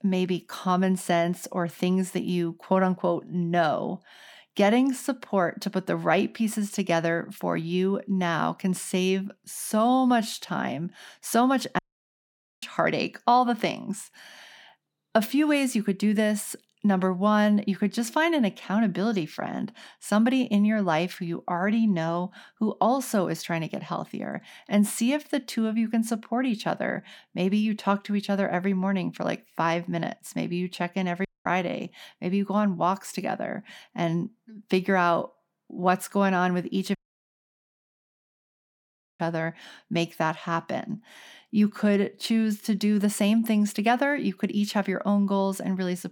may be common sense or things that you quote unquote know. Getting support to put the right pieces together for you now can save so much time, so much much heartache, all the things. A few ways you could do this. Number one, you could just find an accountability friend, somebody in your life who you already know who also is trying to get healthier, and see if the two of you can support each other. Maybe you talk to each other every morning for like five minutes. Maybe you check in every Friday. Maybe you go on walks together and figure out. What's going on with each of other make that happen? You could choose to do the same things together. You could each have your own goals and really